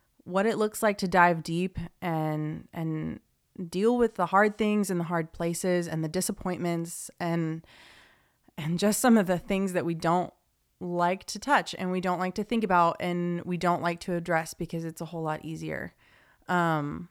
what it looks like to dive deep and and deal with the hard things and the hard places and the disappointments and and just some of the things that we don't like to touch and we don't like to think about and we don't like to address because it's a whole lot easier um,